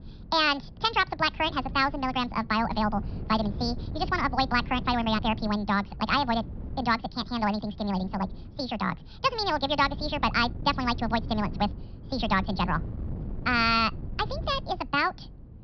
and 10 drops of black currant has a thousand milligrams of bioavailable vitamin C. You just want to avoid black currant phytoembryon therapy when dogs like I avoid it in dogs that can't handle anything stimulating. So like seizure dogs. It Doesn't mean it'll give your dog a seizure, but I definitely like to avoid stimulants with seizure dogs in general. Uh I think that is about,